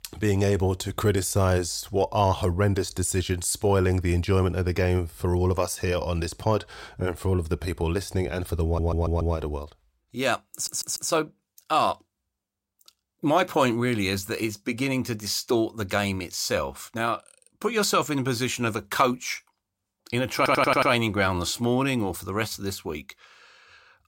being able to criticize what are horrendous decisions spoiling the enjoyment of the game for all of us here on this pod and for all of the people listening and for the wider world yeah so ah oh. My point really is that it's beginning to distort the game itself. Now, put yourself in the position of a coach in a training ground this morning or for the rest of this week.